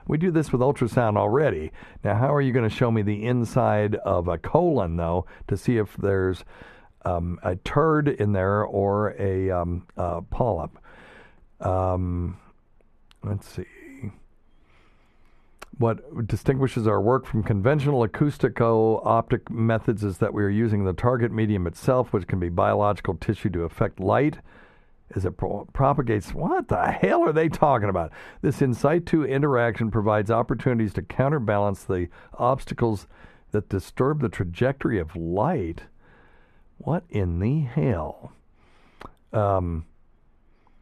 we do this with ultrasound already. Now, how are you going to show me the inside of a colon, though, to see if there's um, a turd in there or a, um, a polyp? Um, let's see. What distinguishes our work from conventional acoustico-optic methods is that we are using the target medium itself, which can be biological tissue, to affect light as it pro- propagates. What the hell are they talking about? This in situ interaction provides opportunities to counterbalance the obstacles that disturb the trajectory of light. What in the hell? Um,